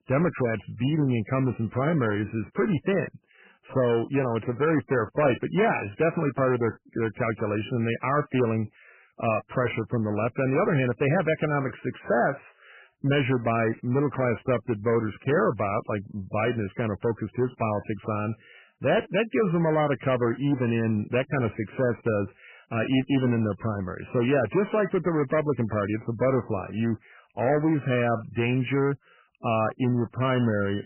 Democrats beating incumbents in primaries is pretty thin. So, you know, it's a very fair fight. But yeah, it's definitely part of their their calculation and they are feeling uh, pressure from the left. On the other hand, if they have economic success measured by middle class stuff that voters care about, like Biden has kind of focused his politics on, that that gives them a lot of cover, even in that kind of success does, uh, e- even in their primaries. So yeah, just like with the Republican Party, it's a butterfly. You always have danger uh, in your primary